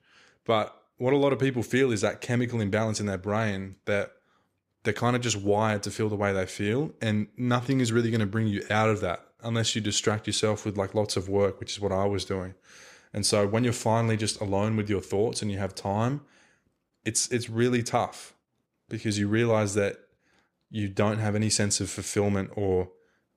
but what a lot of people feel is that chemical imbalance in their brain that, they're kind of just wired to feel the way they feel, and nothing is really going to bring you out of that unless you distract yourself with like lots of work, which is what I was doing. And so, when you're finally just alone with your thoughts and you have time, it's it's really tough because you realize that you don't have any sense of fulfillment, or